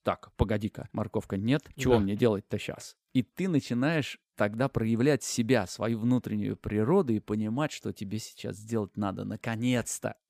Так, погоди-ка, морковка нет, чего мне делать-то сейчас? И ты начинаешь тогда проявлять себя, свою внутреннюю природу и понимать, что тебе сейчас сделать надо наконец-то.